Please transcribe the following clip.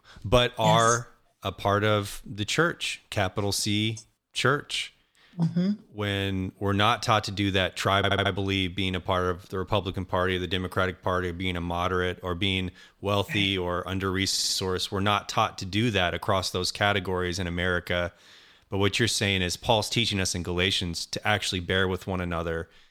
but yes. are a part of the church, capital C, church. Mm-hmm. When we're not taught to do that tribally, being a part of the Republican Party or the Democratic Party, being a moderate or being wealthy or under resourced, we're not taught to do that across those categories in America. But what you're saying is Paul's teaching us in Galatians to actually bear with one another